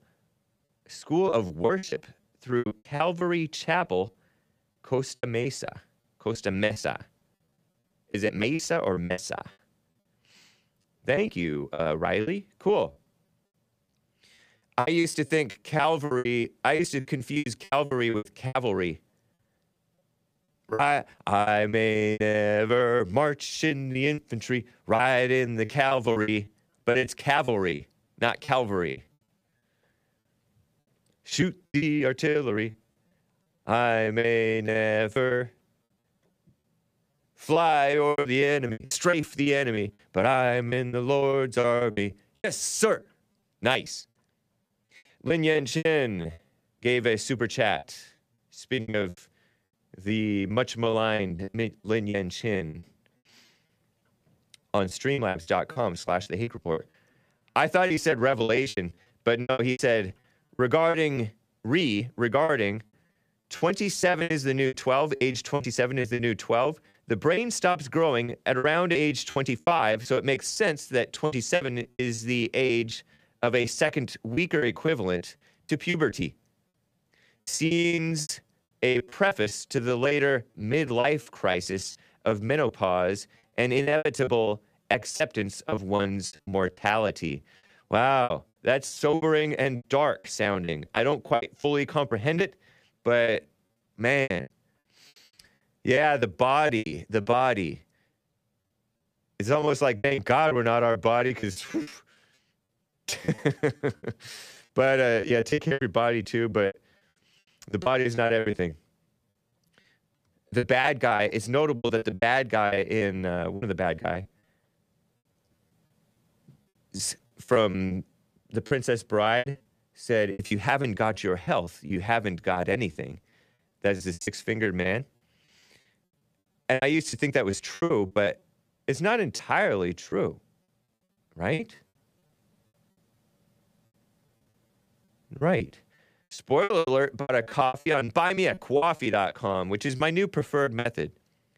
school of worship through calvary chapel costa mesa costa mesa is it mesa or mesa thank you uh, riley cool i used to think calvary i used to confuse cavalry with cavalry i may never march in the infantry ride in the cavalry but it's cavalry not cavalry shoot the artillery i may never fly or the enemy strafe the enemy but i'm in the lord's army yes sir nice lin Yan chin gave a super chat speaking of the much maligned lin Yan chin on streamlabs.com slash the report i thought he said revelation but no he said regarding re regarding Twenty-seven is the new twelve. Age twenty-seven is the new twelve. The brain stops growing at around age twenty-five, so it makes sense that twenty-seven is the age of a second, weaker equivalent to puberty. Seems a preface to the later midlife crisis of menopause and inevitable acceptance of one's mortality. Wow, that's sobering and dark sounding. I don't quite fully comprehend it. But, man, yeah, the body, the body. it's almost like, thank God we're not our body because But uh, yeah, take care of your body too, but the body is not everything. The bad guy, it's notable that the bad guy in uh, one of the bad guy is from the Princess Bride. Said, if you haven't got your health, you haven't got anything. That is a six fingered man. And I used to think that was true, but it's not entirely true, right? Right. Spoiler alert bought a coffee on buymeacoffee.com, which is my new preferred method